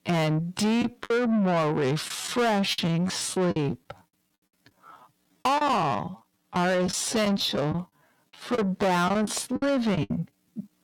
and deeper, more refreshing sleep. All are essential for balanced living,